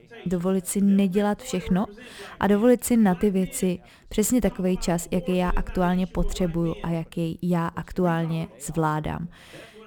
dovolit si nedělat všechno a dovolit si na ty věci přesně takový čas, jaký já aktuálně potřebuju a jaký já aktuálně zvládám.